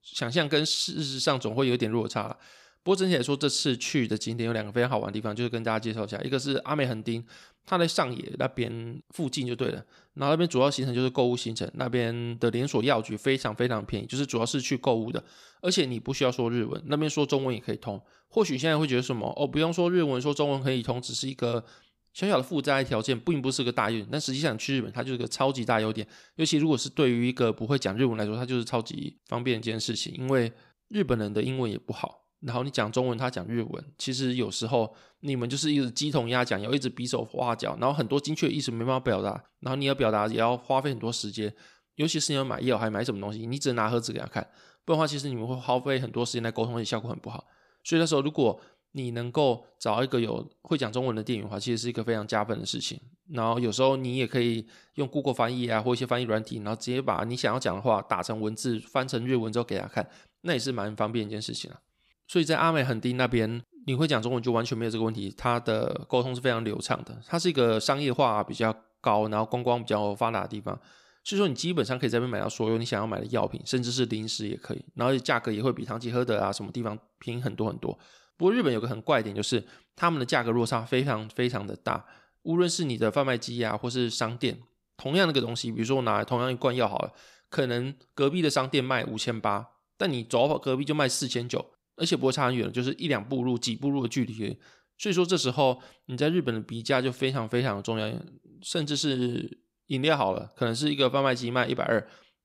想象跟事实上总会有点落差。不过整体来说，这次去的景点有两个非常好玩的地方，就是跟大家介绍一下。一个是阿美横丁，它在上野那边附近就对了。然后那边主要行程就是购物行程，那边的连锁药局非常非常便宜，就是主要是去购物的。而且你不需要说日文，那边说中文也可以通。或许现在会觉得什么哦，不用说日文，说中文可以通，只是一个小小的附加条件，并不是个大优点。但实际上去日本，它就是个超级大优点。尤其如果是对于一个不会讲日文来说，它就是超级方便一件事情，因为日本人的英文也不好。然后你讲中文，他讲日文，其实有时候你们就是一直鸡同鸭讲，要一直比手画脚，然后很多精确的意思没办法表达，然后你要表达也要花费很多时间，尤其是你要买药还买什么东西，你只能拿盒子给他看，不然的话，其实你们会耗费很多时间来沟通，效果很不好。所以那时候，如果你能够找一个有会讲中文的店影的话，其实是一个非常加分的事情。然后有时候你也可以用 Google 翻译啊，或一些翻译软体，然后直接把你想要讲的话打成文字，翻成日文之后给他看，那也是蛮方便的一件事情啊。所以在阿美横丁那边，你会讲中文就完全没有这个问题，它的沟通是非常流畅的。它是一个商业化比较高，然后观光比较发达的地方，所以说你基本上可以在那边买到所有你想要买的药品，甚至是零食也可以。然后价格也会比长吉诃德啊什么地方便宜很多很多。不过日本有个很怪点就是，他们的价格落差非常非常的大。无论是你的贩卖机啊，或是商店，同样那个东西，比如说我拿同样一罐药好了，可能隔壁的商店卖五千八，但你走隔壁就卖四千九。而且不会差很远，就是一两步路、几步路的距离。所以说，这时候你在日本的比价就非常非常的重要，甚至是饮料好了，可能是一个贩卖机卖一百二